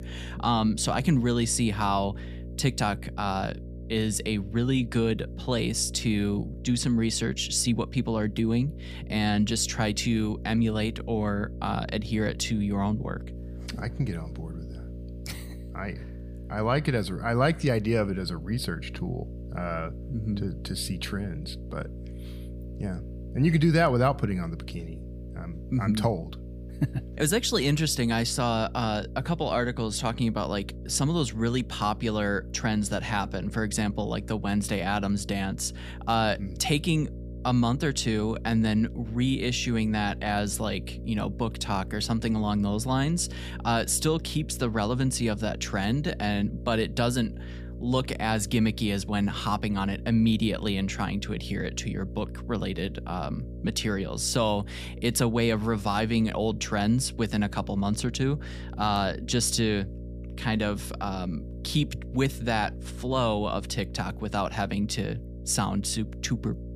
Um, so I can really see how TikTok. Uh, is a really good place to do some research, see what people are doing and just try to emulate or uh, adhere it to your own work. I can get on board with that. I, I like it as a, I like the idea of it as a research tool, uh, mm-hmm. to, to see trends, but yeah. And you can do that without putting on the bikini. I'm, mm-hmm. I'm told. it was actually interesting. I saw uh, a couple articles talking about like some of those really popular trends that happen. For example, like the Wednesday Adams dance, uh, mm. taking a month or two and then reissuing that as like, you know, book talk or something along those lines uh, still keeps the relevancy of that trend. And, but it doesn't. Look as gimmicky as when hopping on it immediately and trying to adhere it to your book-related um, materials. So it's a way of reviving old trends within a couple months or two, uh, just to kind of um, keep with that flow of TikTok without having to sound super